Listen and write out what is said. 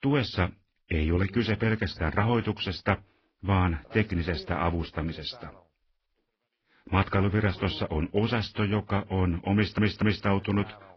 Tuessa ei ole kyse pelkästään rahoituksesta, vaan teknisestä avustamisesta. Matkailuvirastossa on osasto, joka on omistautunut